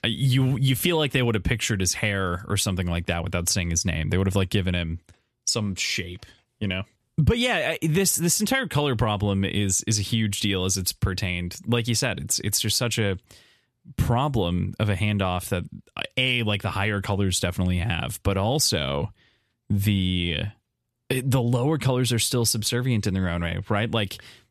You, you feel like they would have pictured his hair or something like that without saying his name. They would have like given him some shape, you know. But yeah, this this entire color problem is is a huge deal as it's pertained. Like you said, it's it's just such a problem of a handoff that a like the higher colors definitely have, but also the the lower colors are still subservient in their own way, right? Like